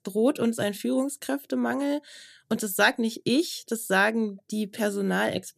droht uns ein Führungskräftemangel. Und das sag nicht ich, das sagen die